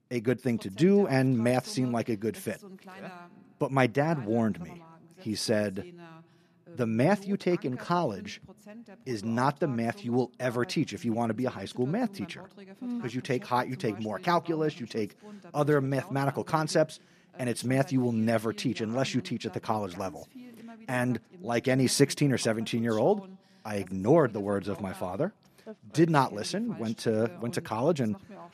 a good thing to do, and math seemed like a good fit, yeah. but my dad warned me he said, The math you take in college is not the math you will ever teach if you want to be a high school math teacher because mm-hmm. you take hot, you take more calculus, you take other mathematical concepts, and it 's math you will never teach unless you teach at the college level mm-hmm. and Like any sixteen or seventeen year old I ignored the words of my father, of did not listen went to went to college and